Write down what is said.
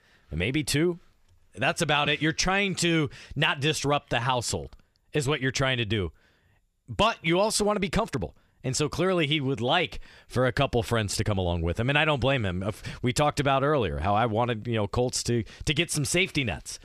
maybe two that's about it you're trying to not disrupt the household is what you're trying to do but you also want to be comfortable and so clearly he would like for a couple friends to come along with him and i don't blame him if we talked about earlier how i wanted you know colts to to get some safety nets